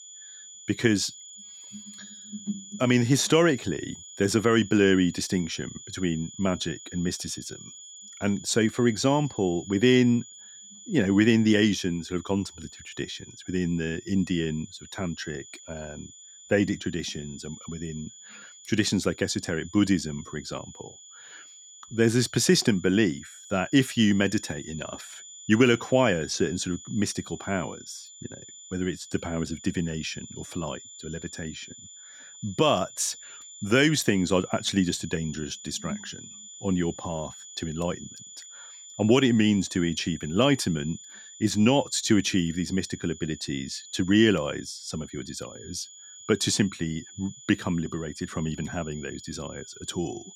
Because, I mean, historically, there's a very blurry distinction between magic and mysticism. And so, for example, within you know within the Asian sort of contemplative traditions, within the Indian sort of tantric um, Vedic traditions, and within traditions like esoteric Buddhism, for example, there is this persistent belief that if you meditate enough, you will acquire certain sort of mystical powers. You know, whether it's the powers of divination or flight or levitation, but those things are actually just a dangerous distraction on your path to enlightenment and what it means to achieve enlightenment is not to achieve these mystical abilities to realize some of your desires but to simply become liberated from even having those desires at all